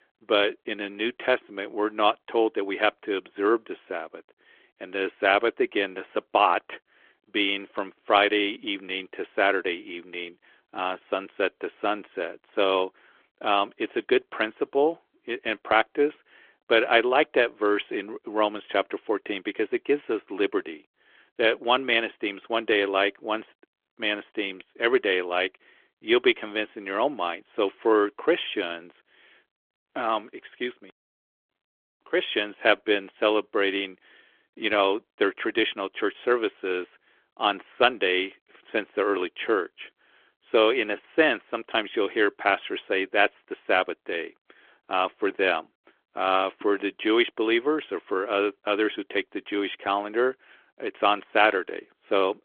but in the New Testament, we're not told that we have to observe the Sabbath. And the Sabbath again, the Sabbat, being from Friday evening to Saturday evening, uh, sunset to sunset. So. Um, it's a good principle and practice, but I like that verse in Romans chapter 14 because it gives us liberty, that one man esteems one day alike, one man esteems every day alike. You'll be convinced in your own mind. So for Christians, um, excuse me, Christians have been celebrating, you know, their traditional church services on Sunday since the early church. So, in a sense, sometimes you'll hear pastors say that's the Sabbath day uh, for them, uh, for the Jewish believers, or for others who take the Jewish calendar. It's on Saturday. So,